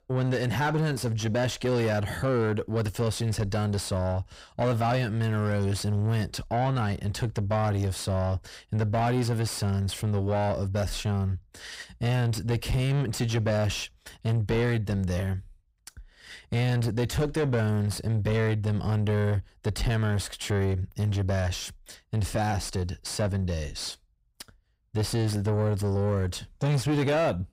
when the inhabitants of Jabesh Gilead heard what the Philistines had done to Saul, all the valiant men arose and went all night and took the body of Saul and the bodies of his sons from the wall of Bethshan, and they came to Jabesh and buried them there. And they took their bones and buried them under the Tamarisk tree in Jabesh, and fasted seven days. This is the word of the Lord. Thanks be to God.